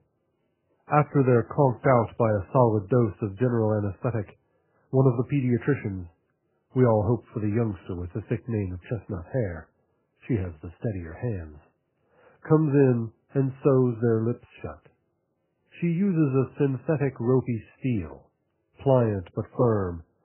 after they're conked out by a solid dose of general anesthetic, one of the pediatricians we all hope for the youngster with the thick mane of chestnut hair, she has the steadier hands. Comes in and sews their lips shut. She uses a synthetic ropy steel, pliant but firm,